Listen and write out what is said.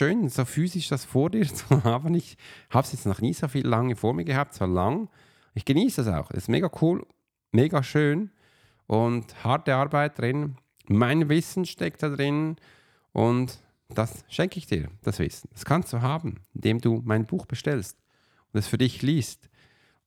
so physisch das vor dir zu haben ich habe es jetzt noch nie so viel lange vor mir gehabt, so lang. ich genieße das auch. Es ist mega cool, mega schön. Und harte Arbeit drin. Mein Wissen steckt da drin. Und das schenke ich dir, das Wissen. Das kannst du haben, indem du mein Buch bestellst und es für dich liest.